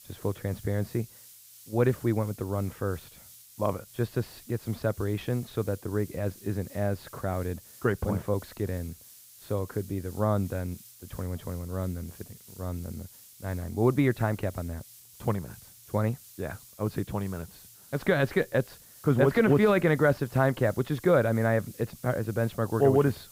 just full transparency. What if we went with the run first? Love it. Just to s- get some separation so that the rig as isn't as crowded. Great point. when folks get in. So it could be the run, then the 21 21 run, then the 15 run, then the nine nine what would be your time cap on that 20 minutes 20 yeah i would say 20 minutes that's good that's good it's going to feel like an aggressive time cap which is good i mean i have it's as a benchmark worker, well, what which, is